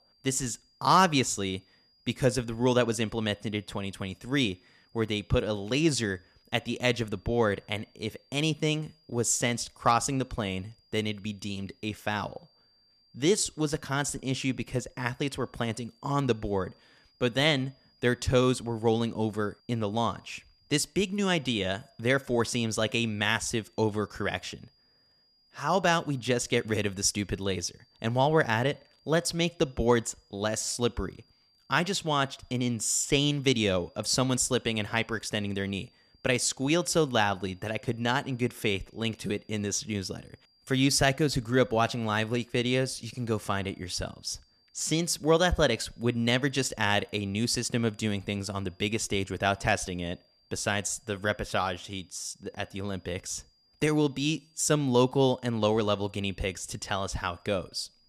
this is obviously because of the rule that was implemented in 2023 where they put a laser at the edge of the board, and if anything was sensed crossing the plane, then it'd be deemed a foul. This was a constant issue because athletes were planting on the board, but then their toes were rolling over in the launch. This big new idea, therefore, seems like a massive overcorrection. How about we just get rid of the stupid laser? And while we're at it, let's make the boards less slippery. I just watched an insane video of someone slipping and hyperextending their knee. But I squealed so loudly that I could not, in good faith, link to it in this newsletter. For you psychos who grew up watching live leak videos, you can go find it yourselves. Since World Athletics would never just add a new system of doing things on the biggest stage without testing it, besides the repêchage heats at the Olympics, there will be some local and lower-level guinea pigs to tell us how it goes.